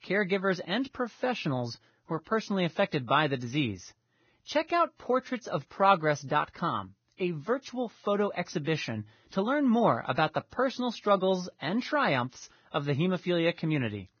caregivers, and professionals who are personally affected by the disease. Check out PortraitsOfProgress.com, a virtual photo exhibition, to learn more about the personal struggles and triumphs of the hemophilia community,